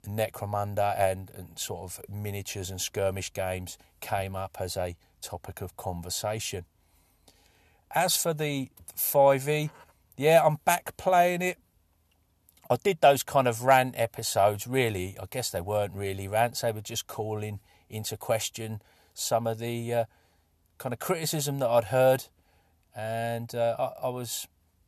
Necromunda and, and sort of miniatures and skirmish games came up as a topic of conversation. As for the 5e, yeah, I'm back playing it. I did those kind of rant episodes, really, I guess they weren't really rants, they were just calling into question some of the uh, kind of criticism that I'd heard, and uh, I, I was